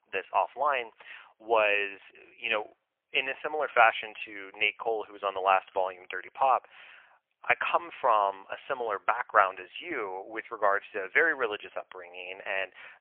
this offline. Was you know in a similar fashion to Nate Cole, who was on the last volume, Dirty Pop. I come from a similar background as you with regards to a very religious upbringing and